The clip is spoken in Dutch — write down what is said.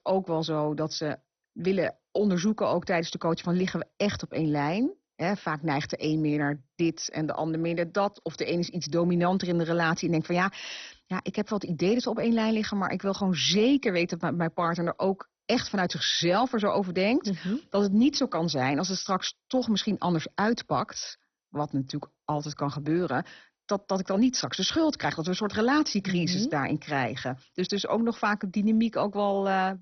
ook wel zo dat ze willen onderzoeken ook tijdens de coach van liggen we echt op één lijn? Vaak neigt de een meer naar dit en de ander meer naar dat of de een is iets dominanter in de relatie en denkt van ja ja ik heb wel het idee dat ze op één lijn liggen maar ik wil gewoon zeker weten dat mijn partner er ook echt vanuit zichzelf er zo over denkt uh-huh. dat het niet zo kan zijn als het straks toch misschien anders uitpakt wat natuurlijk altijd kan gebeuren. Dat, dat ik dan niet straks de schuld krijg, dat we een soort relatiecrisis mm-hmm. daarin krijgen. Dus dus ook nog vaak een dynamiek ook wel uh,